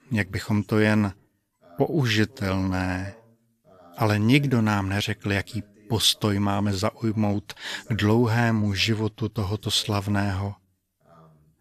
jak bychom to jen použitelné, ale nikdo nám neřekl, jaký postoj máme zaujmout k dlouhému životu tohoto slavného.